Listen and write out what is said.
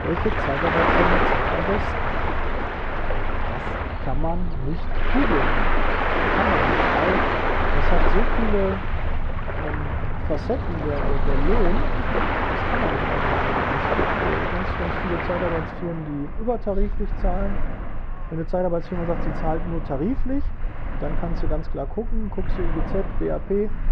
Welche Zeitarbeitsfirma zahlt am besten? Das kann man nicht googeln. Kann man nicht, weil das hat so viele ähm, Facetten der, der, der Lohn, das kann man nicht allgemein sagen. Es gibt äh, ganz, ganz viele Zeitarbeitsfirmen, die übertariflich zahlen. Wenn eine Zeitarbeitsfirma sagt, sie zahlt nur tariflich, dann kannst du ganz klar gucken, guckst du IGZ, BAP.